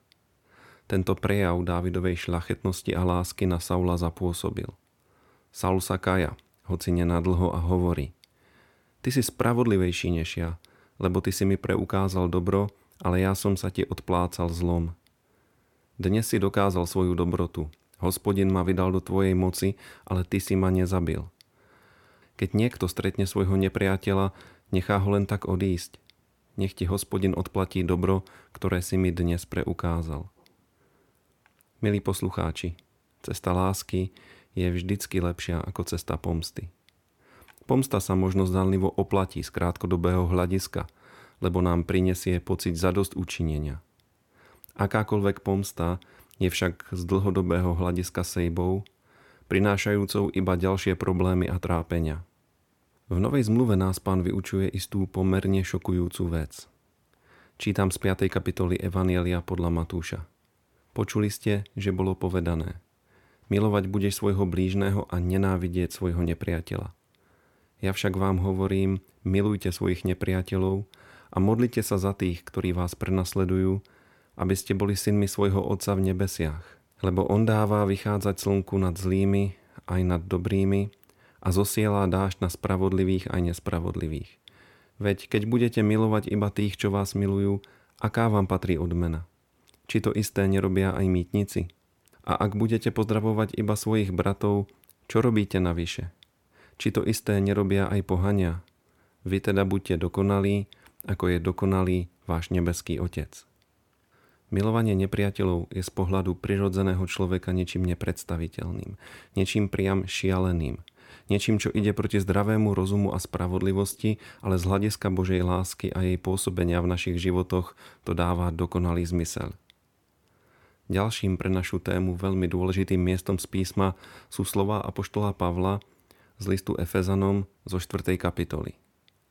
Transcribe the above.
tento prejav Dávidovej šlachetnosti a lásky na Saula zapôsobil. Saul sa kaja, hoci nenadlho a hovorí. Ty si spravodlivejší než ja, lebo ty si mi preukázal dobro, ale ja som sa ti odplácal zlom. Dnes si dokázal svoju dobrotu. Hospodin ma vydal do tvojej moci, ale ty si ma nezabil. Keď niekto stretne svojho nepriateľa, nechá ho len tak odísť. Nech ti hospodin odplatí dobro, ktoré si mi dnes preukázal. Milí poslucháči, cesta lásky je vždycky lepšia ako cesta pomsty. Pomsta sa možno zdanlivo oplatí z krátkodobého hľadiska, lebo nám prinesie pocit za učinenia. Akákoľvek pomsta je však z dlhodobého hľadiska sejbou, prinášajúcou iba ďalšie problémy a trápenia. V Novej zmluve nás pán vyučuje istú pomerne šokujúcu vec. Čítam z 5. kapitoly Evanielia podľa Matúša, Počuli ste, že bolo povedané. Milovať budeš svojho blížneho a nenávidieť svojho nepriateľa. Ja však vám hovorím, milujte svojich nepriateľov a modlite sa za tých, ktorí vás prenasledujú, aby ste boli synmi svojho Otca v nebesiach. Lebo On dáva vychádzať slnku nad zlými aj nad dobrými a zosielá dážď na spravodlivých aj nespravodlivých. Veď keď budete milovať iba tých, čo vás milujú, aká vám patrí odmena? Či to isté nerobia aj mýtnici? A ak budete pozdravovať iba svojich bratov, čo robíte navyše? Či to isté nerobia aj pohania? Vy teda buďte dokonalí, ako je dokonalý váš nebeský otec. Milovanie nepriateľov je z pohľadu prirodzeného človeka niečím nepredstaviteľným, niečím priam šialeným, niečím, čo ide proti zdravému rozumu a spravodlivosti, ale z hľadiska Božej lásky a jej pôsobenia v našich životoch to dáva dokonalý zmysel. Ďalším pre našu tému veľmi dôležitým miestom z písma sú slova Apoštola Pavla z listu Efezanom zo 4. kapitoly.